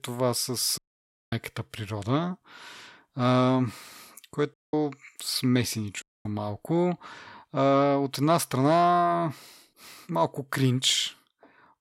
това с майката природа, което смесени чувства малко. От една страна малко кринч.